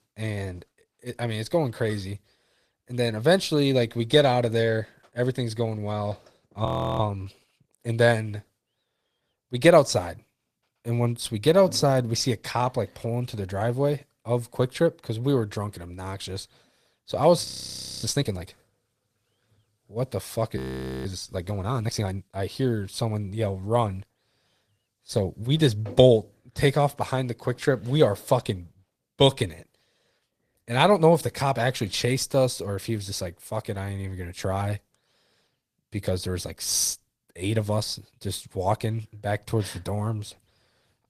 and it, i mean it's going crazy and then eventually like we get out of there everything's going well um and then we get outside and once we get outside we see a cop like pulling to the driveway of quick trip cuz we were drunk and obnoxious so i was just thinking like what the fuck is like going on next thing i i hear someone yell run so we just bolt take off behind the quick trip we are fucking booking it and I don't know if the cop actually chased us or if he was just like, "Fuck it, I ain't even gonna try," because there was like eight of us just walking back towards the dorms.